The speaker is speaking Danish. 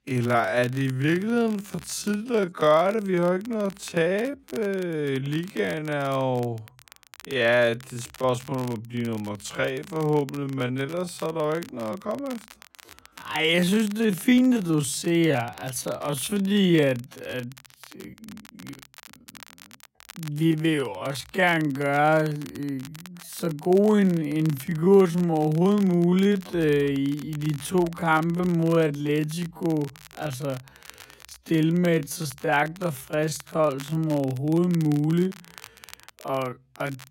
eller er det i virkeligheden for tidligt at gøre det? Vi har ikke noget at tabe. Ligaen er jo... Ja, det er spørgsmål om at blive nummer tre forhåbentlig, men ellers er der jo ikke noget at komme efter. Nej, jeg synes, det er fint, at du ser. Altså også fordi, at, at vi vil jo også gerne gøre så god en, en figur som overhovedet muligt øh, i de to kampe mod Atletico. Altså stille med et så stærkt og frisk hold som overhovedet muligt. Og, og